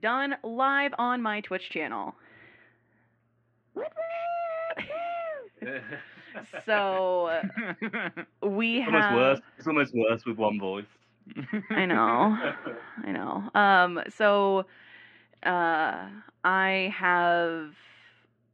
done live on my Twitch channel. so we it's have. Worse. It's almost worse with one voice. I know, I know. Um, so uh, I have